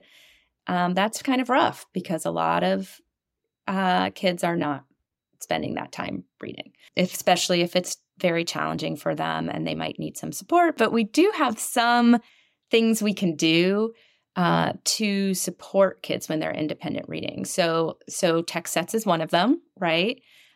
Um, that's kind of rough because a lot of uh, kids are not spending that time reading, especially if it's. Very challenging for them, and they might need some support. But we do have some things we can do uh, to support kids when they're independent reading. So, so text sets is one of them, right?